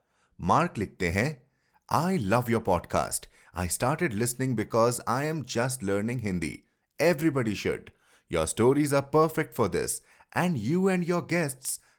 mark लिखते हैं I love your podcast I started listening because I am just learning Hindi everybody should your stories are perfect for this and you and your guest